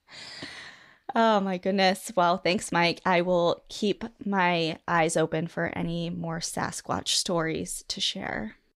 Oh my goodness. Well, thanks, Mike. I will keep my eyes open for any more Sasquatch stories to share.